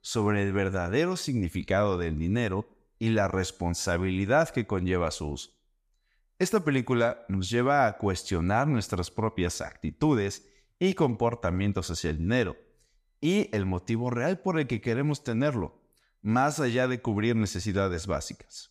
sobre el verdadero significado del dinero y la responsabilidad que conlleva su uso. Esta película nos lleva a cuestionar nuestras propias actitudes y comportamientos hacia el dinero y el motivo real por el que queremos tenerlo, más allá de cubrir necesidades básicas.